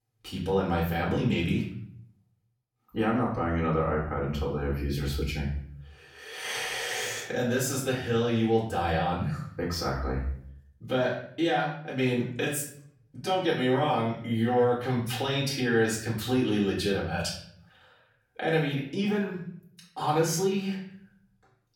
people in my family, maybe. Yeah, I'm not buying another iPad until they have user switching. And this is the hill you will die on. Exactly. But yeah, I mean, it's, don't get me wrong, your complaint here is completely legitimate. And I mean, even honestly,